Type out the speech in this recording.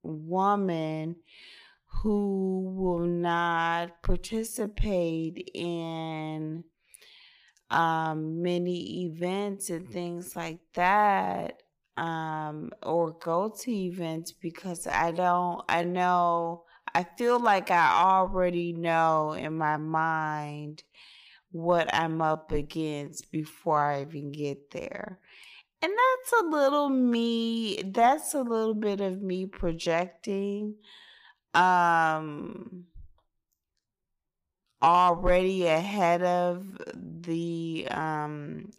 woman who will not participate in um, many events and things like that um or go to events because i don't i know i feel like i already know in my mind what i'm up against before i even get there and that's a little me that's a little bit of me projecting um already ahead of the um